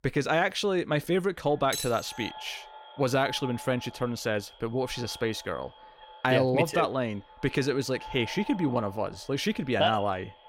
because I actually my favorite callback to that speech was actually when Frenchy Turner says, "But what if she's a space girl?" I yeah, love that line because it was like, "Hey, she could be one of us. Like she could be that, an ally." It,